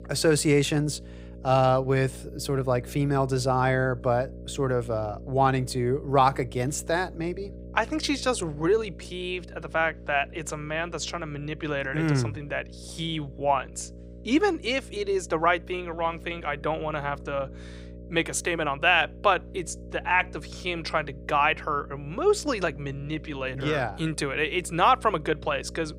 associations uh, with sort of like female desire, but sort of uh, wanting to rock against that, maybe? I think she's just really peeved at the fact that it's a man that's trying to manipulate her mm. into something that he wants. Even if it is the right thing or wrong thing, I don't want to have to make a statement on that but it's the act of him trying to guide her or mostly like manipulate her yeah. into it it's not from a good place because